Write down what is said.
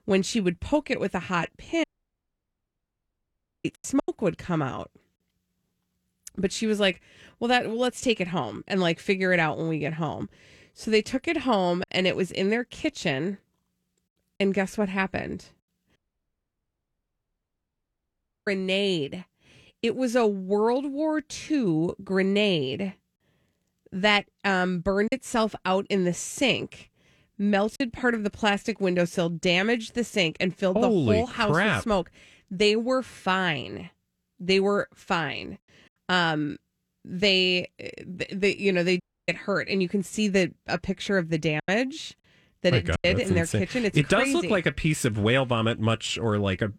when she would poke it with a hot pin white smoke would come out but she was like well that well, let's take it home and like figure it out when we get home so they took it home and it was in their kitchen and guess what happened grenade it was a world war ii grenade that um, burned itself out in the sink melted part of the plastic windowsill damaged the sink and filled the Holy whole house crap. with smoke they were fine they were fine um they they you know they get hurt and you can see that a picture of the damage that My it God, did in insane. their kitchen it's it crazy. does look like a piece of whale vomit much or like a